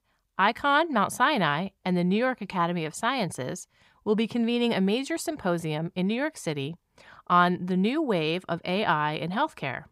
ICON Mount Sinai and the New York Academy of Sciences will be convening a major symposium in New York City on the new wave of AI in healthcare.